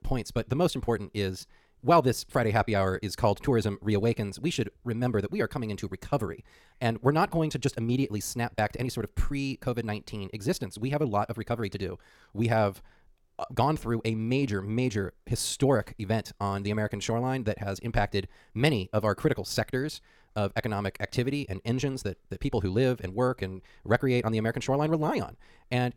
points. But the most important is while this Friday happy hour is called Tourism Reawakens, we should remember that we are coming into recovery. And we're not going to just immediately snap back to any sort of pre COVID 19 existence. We have a lot of recovery to do. We have gone through a major, major historic event on the American shoreline that has impacted many of our critical sectors of economic activity and engines that, that people who live and work and recreate on the American shoreline rely on. And